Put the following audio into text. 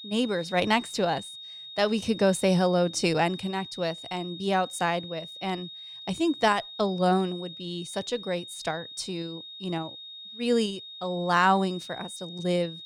neighbors right next to us that we could go say hello to and connect with and be outside with and i think that alone would be such a great start to you know really allowing for us to live